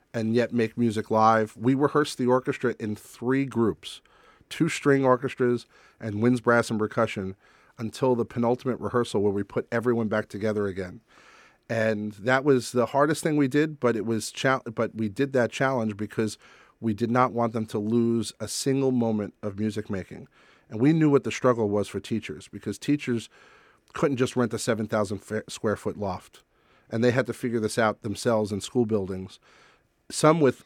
and yet make music live. We rehearsed the orchestra in three groups two string orchestras and winds, brass, and percussion until the penultimate rehearsal where we put everyone back together again. And that was the hardest thing we did, but it was chal- but we did that challenge because we did not want them to lose a single moment of music making. And we knew what the struggle was for teachers, because teachers couldn't just rent a 7,000 f- square foot loft. And they had to figure this out themselves in school buildings, Some with